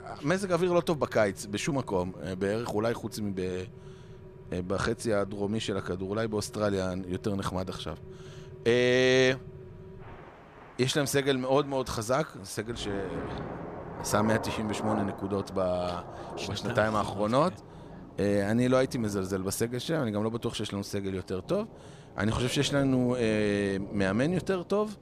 מזג אוויר לא טוב בקיץ, בשום מקום, בערך אולי חוץ מב... בחצי הדרומי של הכדור, אולי באוסטרליה, יותר נחמד עכשיו. יש להם סגל מאוד מאוד חזק, סגל שעשה 198 נקודות בשנתיים האחרונות. אני לא הייתי מזלזל בסגל שלהם, אני גם לא בטוח שיש לנו סגל יותר טוב. אני חושב שיש לנו uh, מאמן יותר טוב.